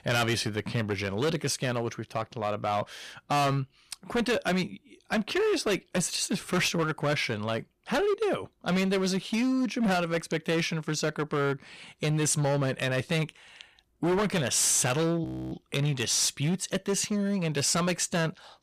And obviously the Cambridge Analytica scandal, which we've talked a lot about. Um, Quinta, I mean, I'm curious. Like, it's just a first order question. Like, how did he do? I mean, there was a huge amount of expectation for Zuckerberg in this moment, and I think. We weren't going to settle any disputes at this hearing. And to some extent,